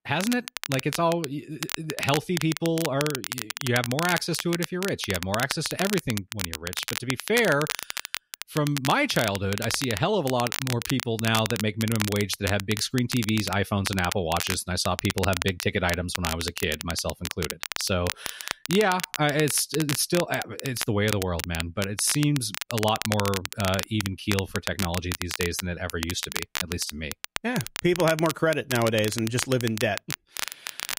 hasn't it like it's all healthy people are you, you have more access to it if you're rich you have more access to everything when you're rich but to be fair from my childhood i see a hell of a lot more people now that make minimum wage that have big screen tvs iphones and apple watches and i saw people have big ticket items when i was a kid myself included so yeah it's it's still it's the way of the world man but it seems a lot more uh, even keel for technology these days than it ever used to be at least to me yeah, people have more credit nowadays and just live in debt.